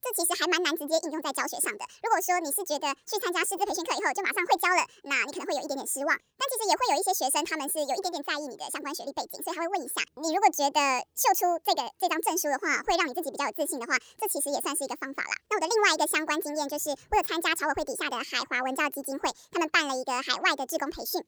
这其实还蛮难直接应用在教学上的。如果说你是觉得去参加师资培训课以后就马上会教了，那你可能会有一点点失望。但其实也会有一些学生，他们是有一点点在意你的相关学历背景，所以他会问一下你。如果觉得秀出这个这张证书的话，会让你自己比较有自信的话，这其实也算是一个方法啦。那我的另外一个相关经验就是，我有参加侨委会底下的海华文教基金会，他们办了一个海外的志工培训